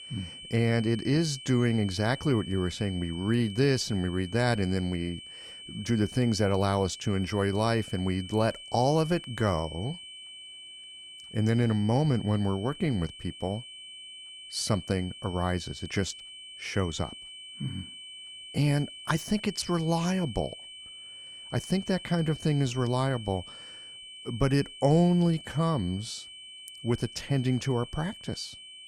And it is doing exactly what you were saying. We read this and we read that, and then we do the things that allow us to enjoy life, and we let all of it go. And then, in a moment when we're working with people, something arises. It just shows up. Mm-hmm. And I think it's reliable. I think that kind of thing is reliable, but it only comes with attending to our practice.